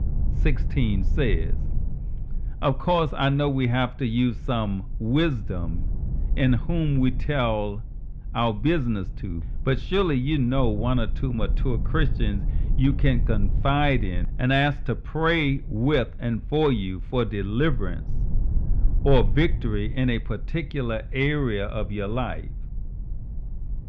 16 says. Of course, I know we have to use some wisdom in whom we tell our business to, but surely you know one or two mature Christians you can confide in and ask to pray with and for you for deliverance or victory in a particular area of your life.